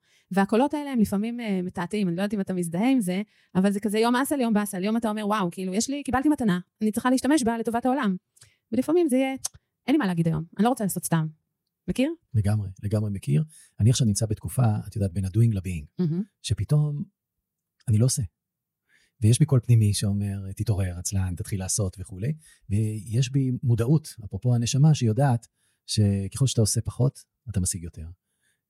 והקולות האלה הם לפעמים מתעתעים, אני לא יודעת אם אתה מזדהה עם זה. אבל זה כזה יום אסל, יום באסל, יום אתה אומר, וואו, כאילו, יש לי, קיבלתי מתנה, אני צריכה להשתמש בה לטובת העולם. ולפעמים זה יהיה, אין לי מה להגיד היום, אני לא רוצה לעשות סתם. מכיר? לגמרי, לגמרי מכיר. אני עכשיו נמצא בתקופה, את יודעת, בין ה-doing ל-being, שפתאום אני לא עושה. ויש בי קול פנימי שאומר, תתעורר, עצלן, תתחיל לעשות וכולי. ויש בי מודעות, אפרופו הנשמה, שהיא יודעת שככל שאתה עושה פחות, אתה משיג יותר.